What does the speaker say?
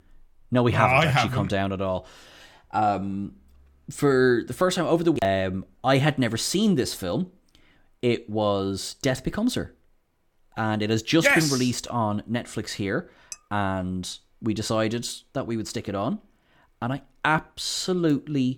No, we no, haven't I actually haven't. come down at all. Um, for the first time over the week, um, I had never seen this film. It was Death Becomes Her. And it has just yes! been released on Netflix here. And we decided that we would stick it on. And I absolutely